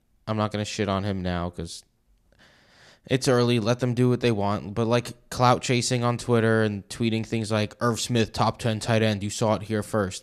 I'm not gonna shit on him now because. It's early. Let them do what they want. But like clout chasing on Twitter and tweeting things like Irv Smith, top 10 tight end, you saw it here first